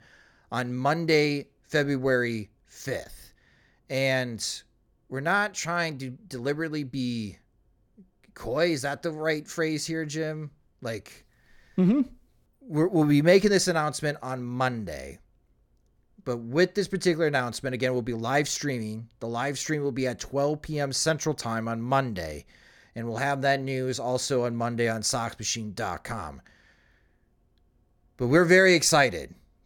on Monday, February fifth. And we're not trying to deliberately be coy. Is that the right phrase here, Jim? Like, mm-hmm. we're, we'll be making this announcement on Monday. But with this particular announcement, again, we'll be live streaming. The live stream will be at 12 p.m. Central Time on Monday. And we'll have that news also on Monday on SocksMachine.com. But we're very excited